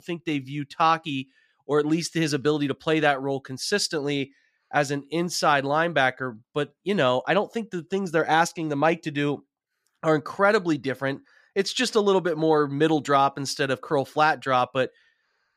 think they view Taki or at least his ability to play that role consistently as an inside linebacker. But, you know, I don't think the things they're asking the Mike to do are incredibly different. It's just a little bit more middle drop instead of curl flat drop, but